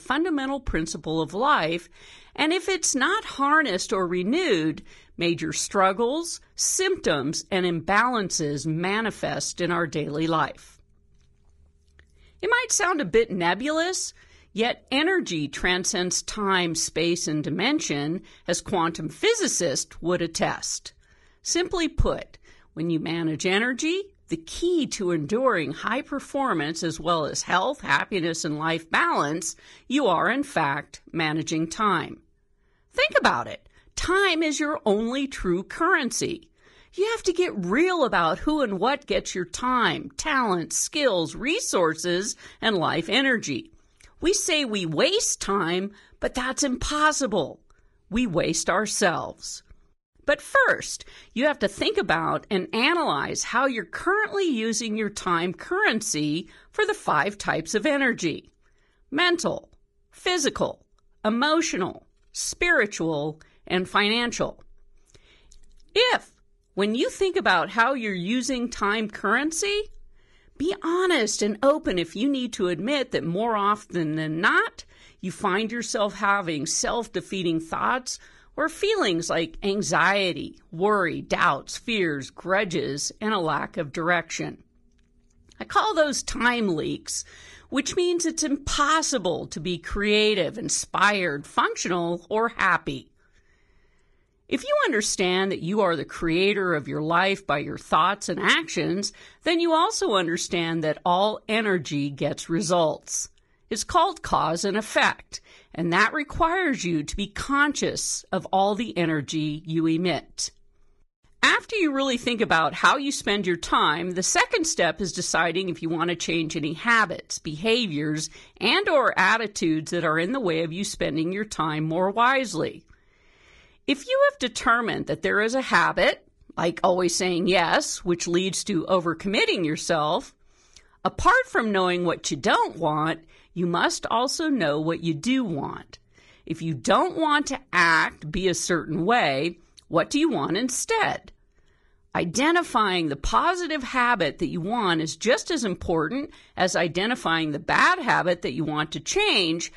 fundamental principle of life, and if it's not harnessed or renewed, major struggles, symptoms, and imbalances manifest in our daily life. It might sound a bit nebulous, yet energy transcends time, space, and dimension, as quantum physicists would attest. Simply put, when you manage energy, the key to enduring high performance as well as health, happiness, and life balance, you are in fact managing time. Think about it time is your only true currency. You have to get real about who and what gets your time, talent, skills, resources, and life energy. We say we waste time, but that's impossible. We waste ourselves. But first, you have to think about and analyze how you're currently using your time currency for the five types of energy mental, physical, emotional, spiritual, and financial. If, when you think about how you're using time currency, be honest and open if you need to admit that more often than not, you find yourself having self defeating thoughts. Or feelings like anxiety, worry, doubts, fears, grudges, and a lack of direction. I call those time leaks, which means it's impossible to be creative, inspired, functional, or happy. If you understand that you are the creator of your life by your thoughts and actions, then you also understand that all energy gets results is called cause and effect and that requires you to be conscious of all the energy you emit after you really think about how you spend your time the second step is deciding if you want to change any habits behaviors and or attitudes that are in the way of you spending your time more wisely if you have determined that there is a habit like always saying yes which leads to overcommitting yourself Apart from knowing what you don't want, you must also know what you do want. If you don't want to act be a certain way, what do you want instead? Identifying the positive habit that you want is just as important as identifying the bad habit that you want to change